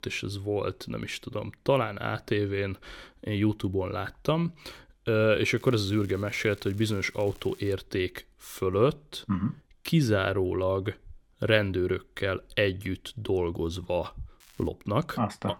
és ez volt, nem is tudom, talán ATV-n, én Youtube-on láttam, és akkor ez az űrge mesélt, hogy bizonyos autóérték fölött uh-huh. kizárólag rendőrökkel együtt dolgozva lopnak, azt a...